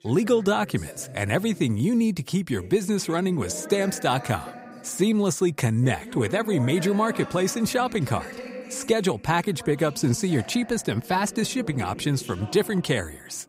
legal documents, and everything you need to keep your business running with Stamps.com seamlessly connect with every major marketplace and shopping cart. Schedule package pickups and see your cheapest and fastest shipping options from different carriers.